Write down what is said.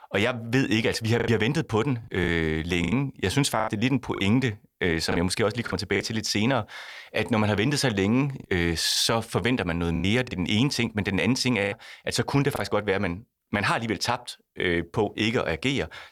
og jeg ved ikke, altså, vi har, vi har ventet på den øh, længe. Jeg synes faktisk, det er lidt en pointe, øh, som jeg måske også lige kommer tilbage til lidt senere, at når man har ventet så længe, øh, så forventer man noget mere. Det er den ene ting, men den anden ting er, at så kunne det faktisk godt være, at man man har alligevel tabt øh, på ikke at agere,